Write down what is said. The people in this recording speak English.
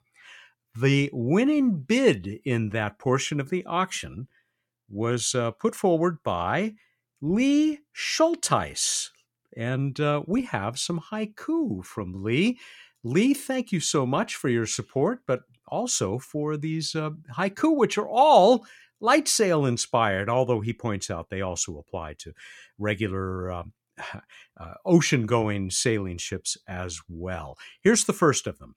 The winning bid in that portion of the auction was uh, put forward by. Lee Schulteis, and uh, we have some haiku from Lee. Lee, thank you so much for your support, but also for these uh, haiku, which are all light sail inspired, although he points out they also apply to regular uh, uh, ocean-going sailing ships as well. Here's the first of them.